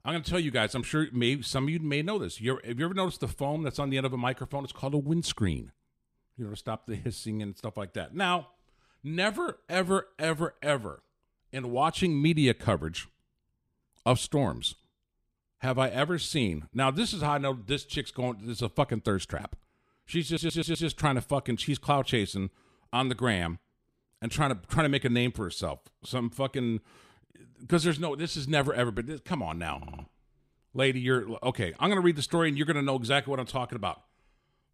I'm gonna tell you guys. I'm sure, maybe some of you may know this. You're, have you ever noticed the foam that's on the end of a microphone? It's called a windscreen. You know, stop the hissing and stuff like that. Now, never, ever, ever, ever, in watching media coverage of storms, have I ever seen? Now, this is how I know this chick's going. This is a fucking thirst trap. She's just trying to fucking she's cloud chasing on the gram and trying to trying to make a name for herself. Some fucking because there's no. This is never ever been. Come on now. Lady you're okay, I'm going to read the story and you're going to know exactly what I'm talking about.